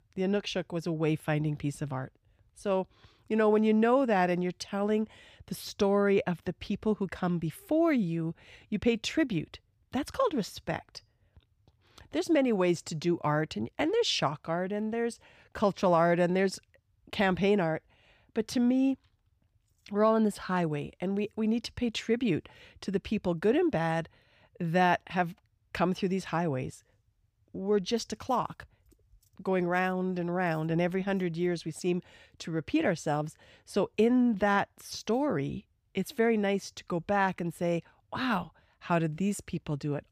The Anukshuk was a wayfinding piece of art. So, you know, when you know that and you're telling the story of the people who come before you, you pay tribute. That's called respect. There's many ways to do art, and, and there's shock art, and there's cultural art, and there's campaign art, but to me. We're all on this highway, and we, we need to pay tribute to the people, good and bad, that have come through these highways. We're just a clock going round and round, and every hundred years we seem to repeat ourselves. So, in that story, it's very nice to go back and say, Wow, how did these people do it?